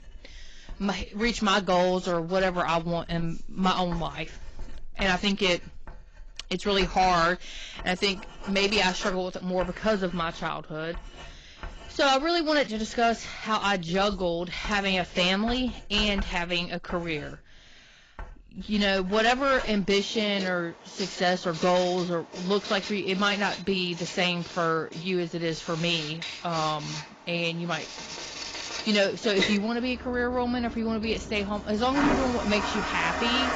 my, reach my goals or whatever i want in my own life and i think it it's really hard and i think maybe i struggle with it more because of my childhood so i really wanted to discuss how i juggled having a family and having a career you know whatever ambition or success or goals or looks like for you it might not be the same for you as it is for me um and you might you know so if you want to be a career woman or if you want to be at stay home as long as you're doing what makes you happy